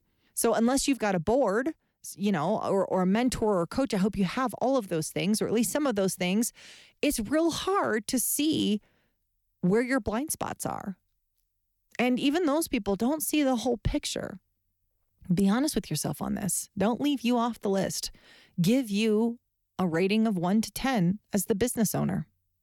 So unless you've got a board. You know, or, or a mentor or a coach, I hope you have all of those things, or at least some of those things. It's real hard to see where your blind spots are. And even those people don't see the whole picture. Be honest with yourself on this. Don't leave you off the list. Give you a rating of one to 10 as the business owner.